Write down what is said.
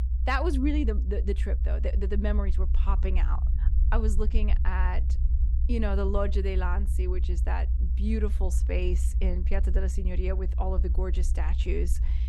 That was really the the, the trip, though. The, the the memories were popping out. I was looking at. You know, the Loggia dei Lanci, which is that beautiful space in Piazza della Signoria with all of the gorgeous statues.